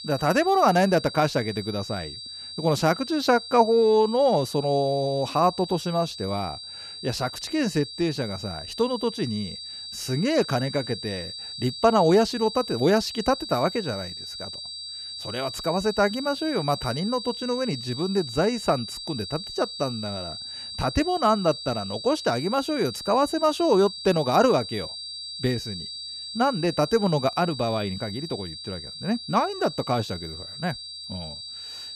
だから建物がないい。んだだ貸しててあげくさこの借地釈迦法のそのハートとしましては借地権設定者がさ人の土地にすげえ金かけて立派なお,建てお屋敷建てたわけじゃないですかと。それは使わせてあげましょうよ、まあ、他人の土地の上に自分で財産突っ込んで建てちゃったんだから建物あんだったら残してあげましょうよ使わせましょうよってのがあるわけよベースに。なんで建物がある場合に限りとこ言ってるわけなんでねないんだったら返したわけですからねうん